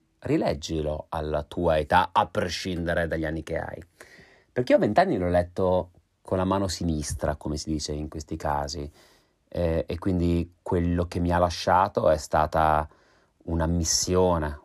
rileggilo alla tua età a prescindere dagli anni che hai perché io a vent'anni l'ho letto con la mano sinistra come si dice in questi casi eh, e quindi quello che mi ha lasciato è stata una missione